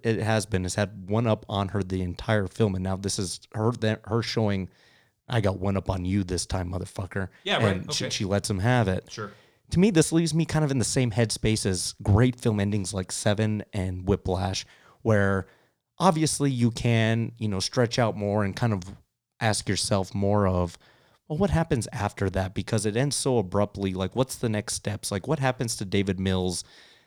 it has been, has had one up on her the entire film, and now this is her, her showing. I got one up on you this time, motherfucker. Yeah, and right. Okay. she lets him have it. Sure. To me, this leaves me kind of in the same headspace as great film endings like Seven and Whiplash, where obviously you can, you know, stretch out more and kind of ask yourself more of, well, what happens after that? Because it ends so abruptly. Like, what's the next steps? Like, what happens to David Mills?